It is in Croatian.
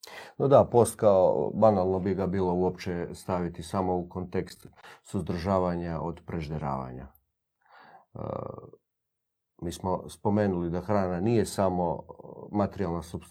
No da post kao banalno bi ga bilo uopće staviti samo u kontekst suzdržavanja od prežderavanja Uh, mi smo spomenuli da hrana nije samo materijalna